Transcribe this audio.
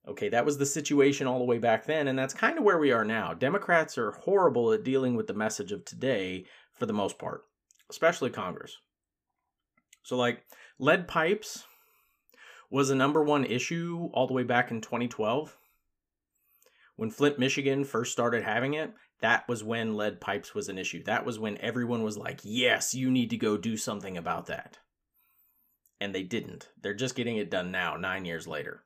Okay, that was the situation all the way back then. And that's kind of where we are now. Democrats are horrible at dealing with the message of today for the most part, especially Congress. So, like, lead pipes was a number one issue all the way back in 2012. When Flint, Michigan first started having it, that was when lead pipes was an issue. That was when everyone was like, yes, you need to go do something about that. And they didn't. They're just getting it done now, nine years later.